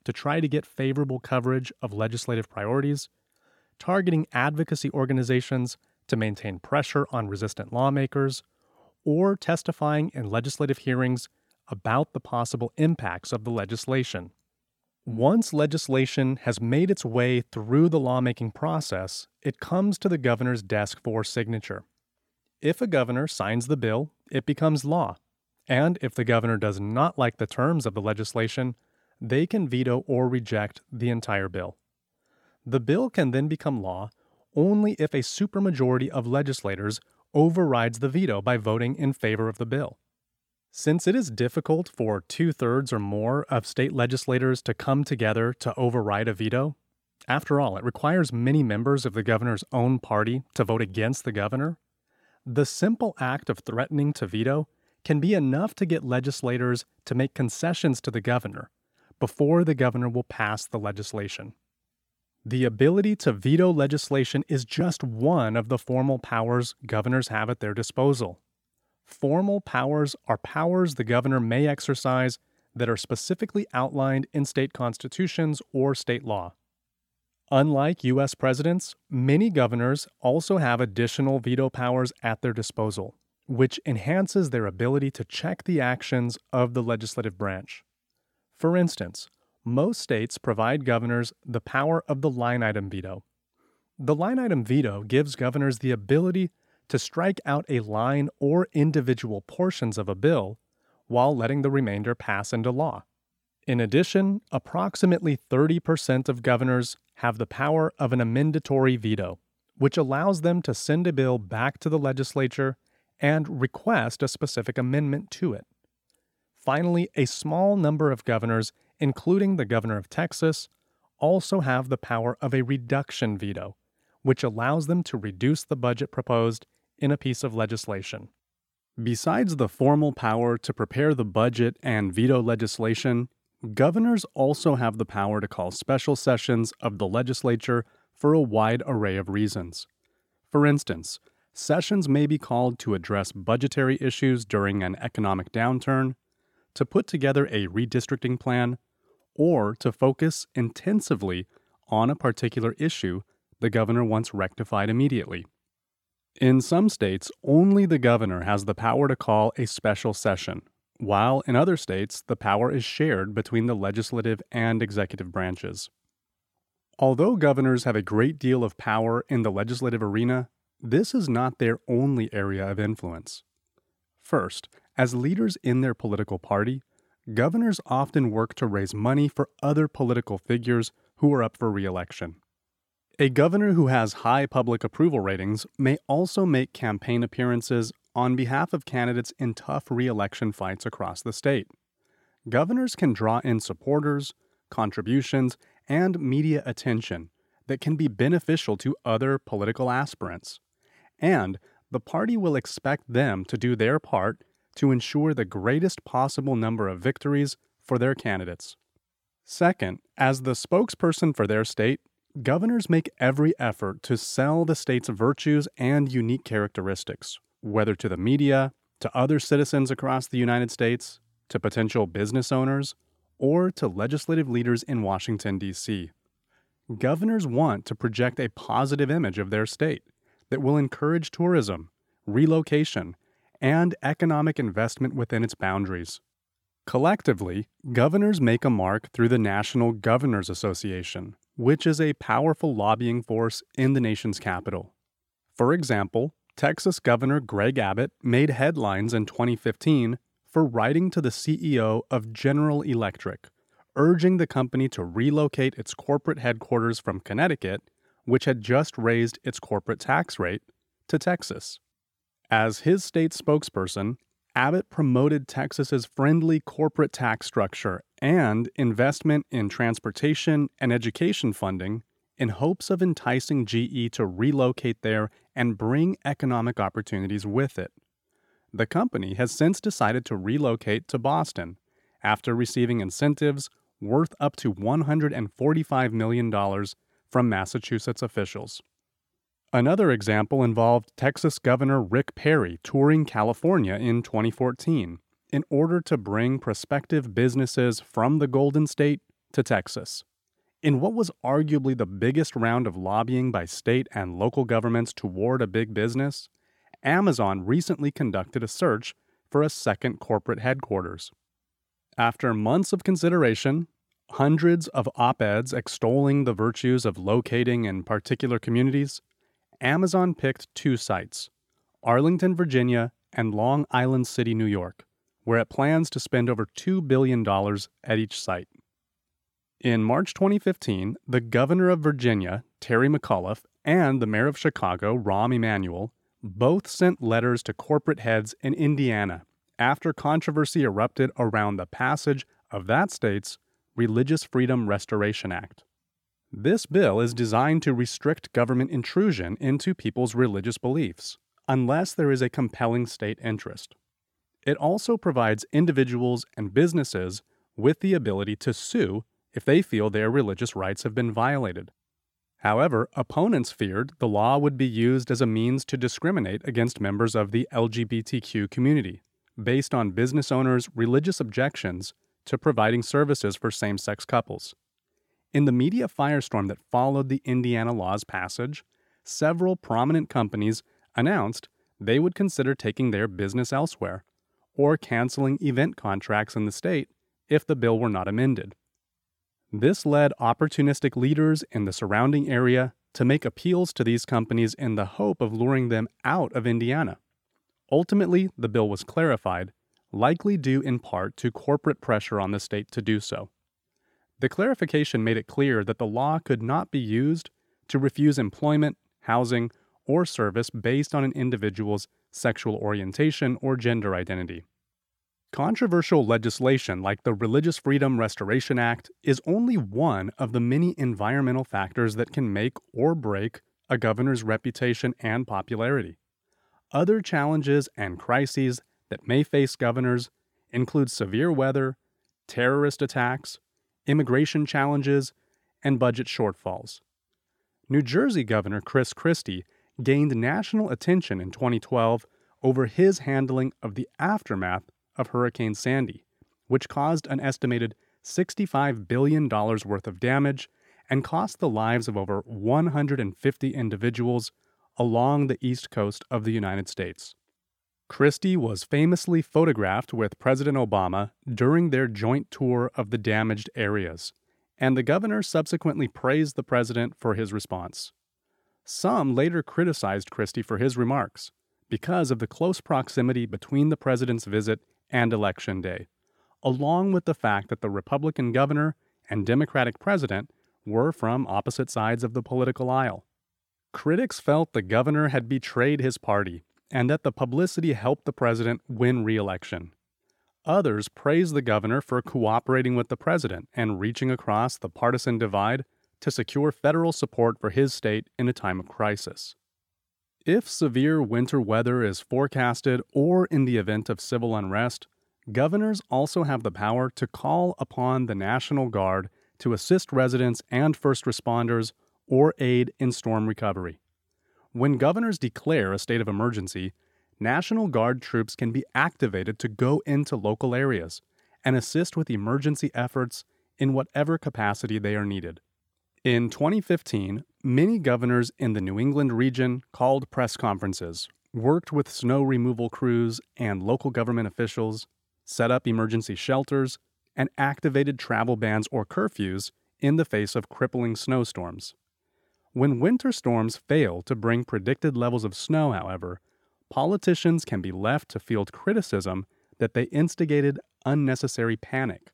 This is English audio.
to try to get favorable coverage of legislative priorities, targeting advocacy organizations to maintain pressure on resistant lawmakers, or testifying in legislative hearings about the possible impacts of the legislation. Once legislation has made its way through the lawmaking process, it comes to the governor's desk for signature. If a governor signs the bill, it becomes law, and if the governor does not like the terms of the legislation, they can veto or reject the entire bill. The bill can then become law only if a supermajority of legislators overrides the veto by voting in favor of the bill. Since it is difficult for two thirds or more of state legislators to come together to override a veto, after all, it requires many members of the governor's own party to vote against the governor, the simple act of threatening to veto can be enough to get legislators to make concessions to the governor before the governor will pass the legislation. The ability to veto legislation is just one of the formal powers governors have at their disposal. Formal powers are powers the governor may exercise that are specifically outlined in state constitutions or state law. Unlike U.S. presidents, many governors also have additional veto powers at their disposal, which enhances their ability to check the actions of the legislative branch. For instance, most states provide governors the power of the line item veto. The line item veto gives governors the ability to strike out a line or individual portions of a bill while letting the remainder pass into law. In addition, approximately 30% of governors have the power of an amendatory veto, which allows them to send a bill back to the legislature and request a specific amendment to it. Finally, a small number of governors, including the governor of Texas, also have the power of a reduction veto, which allows them to reduce the budget proposed in a piece of legislation. Besides the formal power to prepare the budget and veto legislation, governors also have the power to call special sessions of the legislature for a wide array of reasons. For instance, sessions may be called to address budgetary issues during an economic downturn, to put together a redistricting plan, or to focus intensively on a particular issue the governor wants rectified immediately. In some states, only the governor has the power to call a special session, while in other states, the power is shared between the legislative and executive branches. Although governors have a great deal of power in the legislative arena, this is not their only area of influence. First, as leaders in their political party, governors often work to raise money for other political figures who are up for reelection. A governor who has high public approval ratings may also make campaign appearances on behalf of candidates in tough reelection fights across the state. Governors can draw in supporters, contributions, and media attention that can be beneficial to other political aspirants, and the party will expect them to do their part to ensure the greatest possible number of victories for their candidates. Second, as the spokesperson for their state, Governors make every effort to sell the state's virtues and unique characteristics, whether to the media, to other citizens across the United States, to potential business owners, or to legislative leaders in Washington, D.C. Governors want to project a positive image of their state that will encourage tourism, relocation, and economic investment within its boundaries. Collectively, governors make a mark through the National Governors Association, which is a powerful lobbying force in the nation's capital. For example, Texas Governor Greg Abbott made headlines in 2015 for writing to the CEO of General Electric, urging the company to relocate its corporate headquarters from Connecticut, which had just raised its corporate tax rate, to Texas. As his state spokesperson, Abbott promoted Texas's friendly corporate tax structure and investment in transportation and education funding in hopes of enticing GE to relocate there and bring economic opportunities with it. The company has since decided to relocate to Boston after receiving incentives worth up to $145 million from Massachusetts officials. Another example involved Texas Governor Rick Perry touring California in 2014 in order to bring prospective businesses from the Golden State to Texas. In what was arguably the biggest round of lobbying by state and local governments toward a big business, Amazon recently conducted a search for a second corporate headquarters. After months of consideration, hundreds of op eds extolling the virtues of locating in particular communities, Amazon picked two sites, Arlington, Virginia, and Long Island City, New York, where it plans to spend over $2 billion at each site. In March 2015, the Governor of Virginia, Terry McAuliffe, and the Mayor of Chicago, Rahm Emanuel, both sent letters to corporate heads in Indiana after controversy erupted around the passage of that state's Religious Freedom Restoration Act. This bill is designed to restrict government intrusion into people's religious beliefs, unless there is a compelling state interest. It also provides individuals and businesses with the ability to sue if they feel their religious rights have been violated. However, opponents feared the law would be used as a means to discriminate against members of the LGBTQ community, based on business owners' religious objections to providing services for same sex couples. In the media firestorm that followed the Indiana law's passage, several prominent companies announced they would consider taking their business elsewhere or canceling event contracts in the state if the bill were not amended. This led opportunistic leaders in the surrounding area to make appeals to these companies in the hope of luring them out of Indiana. Ultimately, the bill was clarified, likely due in part to corporate pressure on the state to do so. The clarification made it clear that the law could not be used to refuse employment, housing, or service based on an individual's sexual orientation or gender identity. Controversial legislation like the Religious Freedom Restoration Act is only one of the many environmental factors that can make or break a governor's reputation and popularity. Other challenges and crises that may face governors include severe weather, terrorist attacks, Immigration challenges, and budget shortfalls. New Jersey Governor Chris Christie gained national attention in 2012 over his handling of the aftermath of Hurricane Sandy, which caused an estimated $65 billion worth of damage and cost the lives of over 150 individuals along the east coast of the United States. Christie was famously photographed with President Obama during their joint tour of the damaged areas, and the governor subsequently praised the president for his response. Some later criticized Christie for his remarks because of the close proximity between the president's visit and Election Day, along with the fact that the Republican governor and Democratic president were from opposite sides of the political aisle. Critics felt the governor had betrayed his party. And that the publicity helped the president win reelection. Others praise the governor for cooperating with the president and reaching across the partisan divide to secure federal support for his state in a time of crisis. If severe winter weather is forecasted or in the event of civil unrest, governors also have the power to call upon the National Guard to assist residents and first responders or aid in storm recovery. When governors declare a state of emergency, National Guard troops can be activated to go into local areas and assist with emergency efforts in whatever capacity they are needed. In 2015, many governors in the New England region called press conferences, worked with snow removal crews and local government officials, set up emergency shelters, and activated travel bans or curfews in the face of crippling snowstorms. When winter storms fail to bring predicted levels of snow, however, politicians can be left to field criticism that they instigated unnecessary panic.